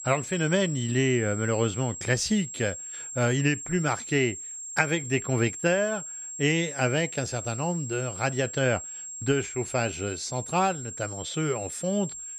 alors, le phénomène, il est euh, malheureusement classique. Euh, il est plus marqué avec des convecteurs et avec un certain nombre de radiateurs de chauffage central, notamment ceux en fonte